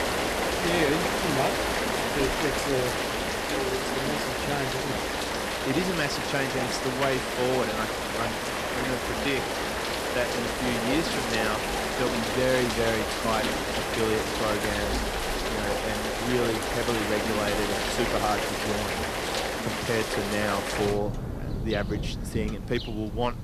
Mm. yeah, interesting, mate. That's a, that's a, it's a massive change, isn't it? It is a massive change and it's the way forward. And I, I'm, I'm going to predict that in a few years from now, there'll be very, very tight affiliate programs, you know, and really heavily regulated and super hard to join compared to now for the average thing. And people will want